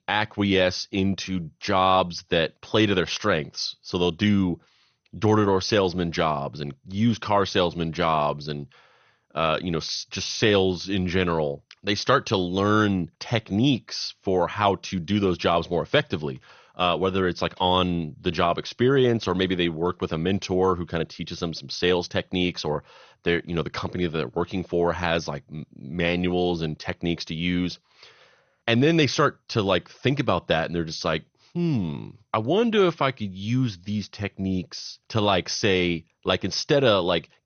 acquiesce into jobs that play to their strengths, so they'll do door to door salesman jobs and used car salesman jobs, and uh, you know, just sales in general. They start to learn techniques for how to do those jobs more effectively. Uh, whether it's like on the job experience or maybe they work with a mentor who kind of teaches them some sales techniques or, they're, you know, the company that they're working for has like manuals and techniques to use. And then they start to like think about that and they're just like, hmm, I wonder if I could use these techniques to like say like instead of like